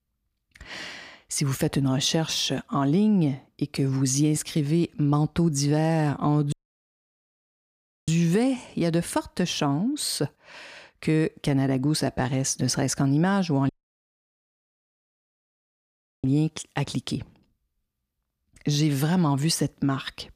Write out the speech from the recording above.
Si vous faites une recherche en ligne et que vous y inscrivez manteaux divers en duvet, il y a de fortes chances que Canada Goose apparaissent ne serait-ce qu'en image ou en lien à cliquer. J'ai vraiment vu cette marque,